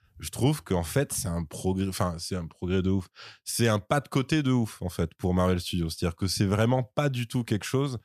je trouve qu'en fait c'est un progrès, c'est un progrès de ouf, c'est un pas de côté de ouf en fait pour Marvel Studios, c'est-à-dire que c'est vraiment pas du tout quelque chose